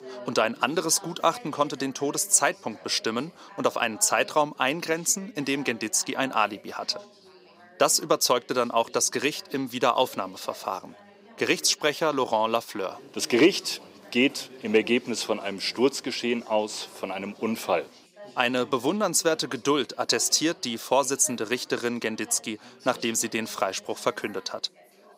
Und ein anderes Gutachten konnte den Todeszeitpunkt bestimmen und auf einen Zeitraum eingrenzen, in dem Genditsky ein Alibi hatte. Das überzeugte dann auch das Gericht im Wiederaufnahmeverfahren. Gerichtssprecher Laurent Lafleur. Das Gericht geht im Ergebnis von einem Sturzgeschehen aus, von einem Unfall. Eine bewundernswerte Geduld attestiert die Vorsitzende Richterin Genditzki, nachdem sie den Freispruch verkündet hat.